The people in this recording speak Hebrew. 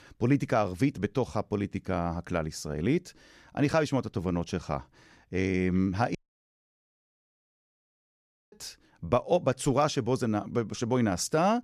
הערבית, בתוך הפוליטיקה הכלל-ישראלית. אני חייב לשמוע את התובנות שלך. האם הכנסת באו, בצורה שבו, זה, שבו היא נעשתה,